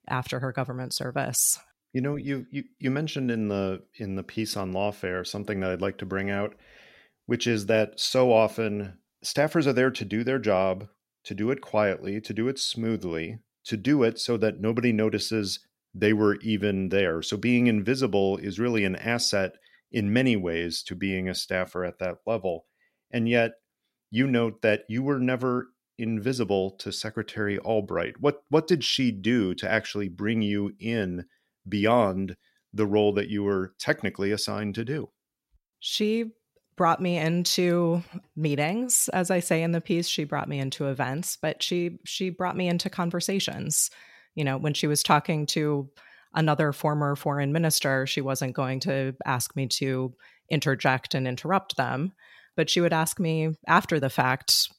after her government service you know you you, you mentioned in the in the piece on lawfare something that i'd like to bring out which is that so often staffers are there to do their job to do it quietly to do it smoothly to do it so that nobody notices they were even there so being invisible is really an asset in many ways to being a staffer at that level and yet you note that you were never invisible to secretary albright what what did she do to actually bring you in beyond the role that you were technically assigned to do she brought me into meetings as i say in the piece she brought me into events but she she brought me into conversations you know when she was talking to another former foreign minister she wasn't going to ask me to interject and interrupt them but she would ask me after the fact